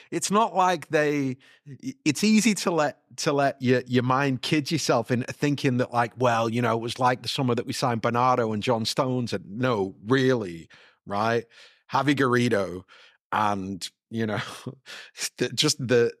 it's not like they it's easy to let to let your your mind kid yourself in thinking that like, well, you know, it was like the summer that we signed Bernardo and John Stones and no, really, right? Javi Garrido and, you know, just the